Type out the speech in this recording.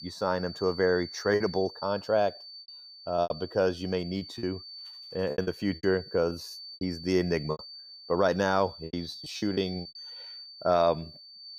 you sign him to a very tradable contract uh, because you may need to in, in the future because he's the enigma. But right now, he's shooting um, plus